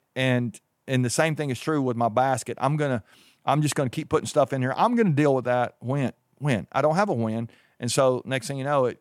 and, and the same thing is true with my basket. I'm going to, I'm just going to keep putting stuff in here. I'm going to deal with that. When, when I don't have a win. And so next thing you know, it